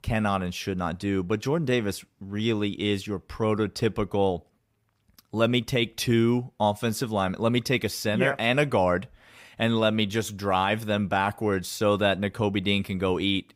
cannot and should not do. But Jordan Davis really is your prototypical let me take two offensive linemen, let me take a center yeah. and a guard. And let me just drive them backwards so that N'Kobe Dean can go eat,